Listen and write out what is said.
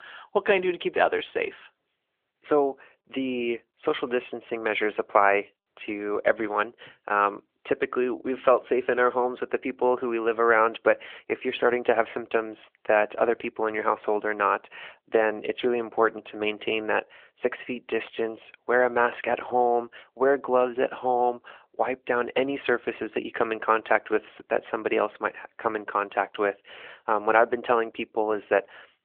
What can I do to keep the others safe? So the social distancing measures apply to everyone. Um, Typically, we've felt safe in our homes with the people who we live around. But if you're starting to have symptoms that other people in your household are not, then it's really important to maintain that six feet distance, wear a mask at home, wear gloves at home, wipe down any surfaces that you come in contact with that somebody else might come in contact with. Um, what I've been telling people is that